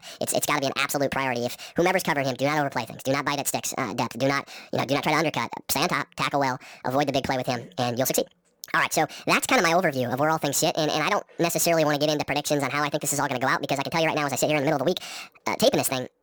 It's it's got to be an absolute priority. If whomever's covering him, do not overplay things. Do not bite at sticks, uh, depth. Do not, you know, do not try to undercut. Stay on top. Tackle well. Avoid the big play with him, and you'll succeed. All right. So that's kind of my overview of where all things sit, and and I don't necessarily want to get into predictions on how I think this is all going to go out because I can tell you right now, as I sit here in the middle of the week, uh, taping this thing.